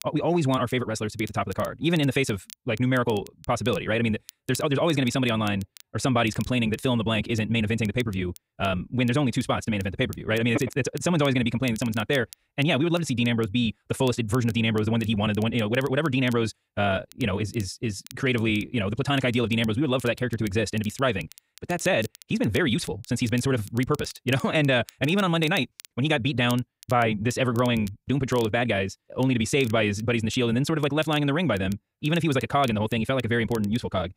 we always want our favorite wrestlers to be at the top of the card even in the face of like numerical possibility, right? I mean there's there's always going to be somebody online or somebody's complaining that fill in the blank isn't main eventing the pay-per-view. Um, when there's only two spots to main event the pay per view, right? I mean, it's, it's, it's, someone's always going to be complaining that someone's not there. And yeah, we would love to see Dean Ambrose be the fullest version of Dean Ambrose, the one that he wanted, the one, you know, whatever, whatever Dean Ambrose, uh, you know, is, is, is creatively, you know, the platonic ideal of Dean Ambrose, we would love for that character to exist and to be thriving. But that said, he's been very useful since he's been sort of repurposed, you know, and, uh, and even on Monday night, when he got beat down by this ever growing doom patrol of bad guys only to be saved by his buddies in the shield and then sort of like left lying in the ring by them, even if he was like a cog in the whole thing, he felt like a very important, useful cog.